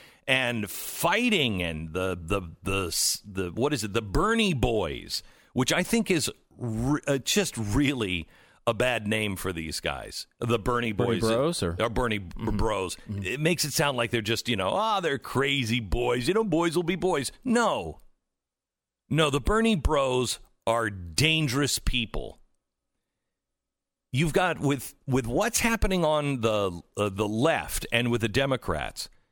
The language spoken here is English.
and fighting and the, the, the, the what is it the Bernie boys, which I think is re- uh, just really a bad name for these guys the Bernie, Bernie boys bros or-, or Bernie b- Bros mm-hmm. it makes it sound like they're just you know ah oh, they're crazy boys you know boys will be boys no no the Bernie Bros are dangerous people. you've got with with what's happening on the uh, the left and with the Democrats.